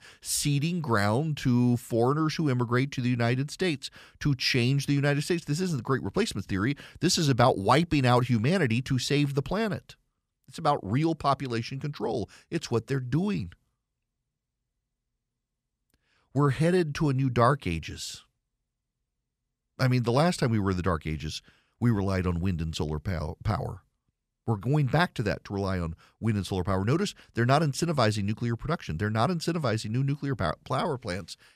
ceding ground to foreigners who immigrate to the United States to change the United States. This isn't the great replacement theory. This is about wiping out humanity to save the planet. It's about real population control. It's what they're doing. We're headed to a new dark ages. I mean, the last time we were in the dark ages, we relied on wind and solar power. We're going back to that to rely on wind and solar power. Notice they're not incentivizing nuclear production, they're not incentivizing new nuclear power plants